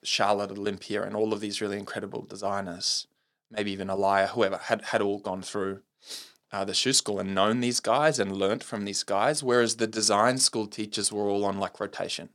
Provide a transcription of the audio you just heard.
Charlotte Olympia and all of these really incredible designers, maybe even liar, whoever had, had all gone through uh, the shoe school and known these guys and learnt from these guys. Whereas the design school teachers were all on like rotation,